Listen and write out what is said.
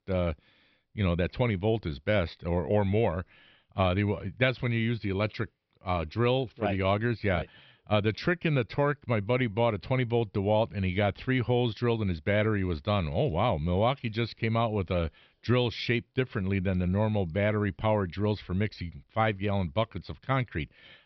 uh, you know that twenty volt is best or, or more. Uh, they will that's when you use the electric uh, drill for right. the augers. Yeah. Right. Uh, the trick in the torque, my buddy bought a twenty-volt DeWalt and he got three holes drilled and his battery was done. Oh wow, Milwaukee just came out with a drills shaped differently than the normal battery powered drills for mixing five gallon buckets of concrete